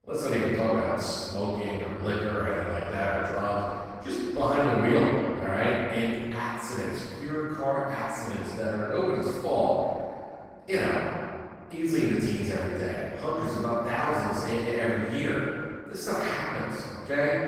let's not even talk about smoking or liquor or anything like that or drugs just behind the wheel all right and accidents pure car accidents that are nobody's fault you know easily in the teens every day hundreds if not thousands I- every year this stuff happens okay